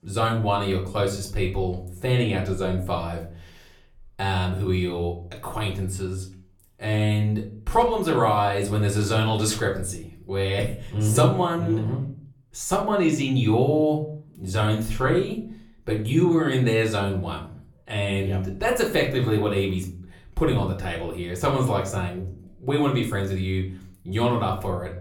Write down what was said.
Zone one are your closest people fanning out to zone five um who are your acquaintances and problems arise when there's a zonal discrepancy where mm-hmm. someone. Mm-hmm. Someone is in your zone three, but you were in their zone one. And yep. that's effectively what Evie's putting on the table here. Someone's like saying, We want to be friends with you. You're not up for it.